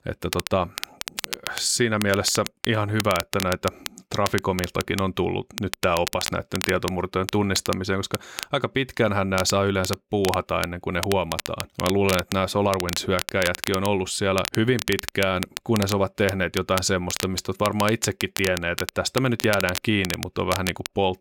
että tota, siinä mielessä ihan hyvä, että näitä Trafikomiltakin on tullut nyt tämä opas näiden tietomurtojen tunnistamiseen, koska aika pitkään nämä saa yleensä puuhata ennen kuin ne huomataan. Mä luulen, että nämä SolarWinds-hyökkäjätkin on ollut siellä hyvin pitkään, kunnes ovat tehneet jotain semmoista, mistä olet varmaan itsekin tienneet, että tästä me nyt jäädään kiinni, mutta on vähän niin kuin